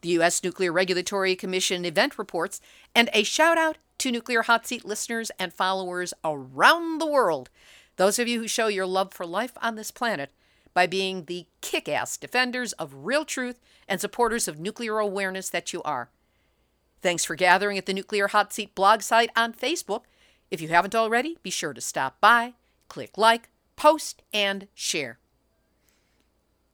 the U.S. Nuclear Regulatory Commission event reports, and a shout out to Nuclear Hot Seat listeners and followers around the world, those of you who show your love for life on this planet by being the kick ass defenders of real truth and supporters of nuclear awareness that you are. Thanks for gathering at the Nuclear Hot Seat blog site on Facebook. If you haven't already, be sure to stop by, click like, post, and share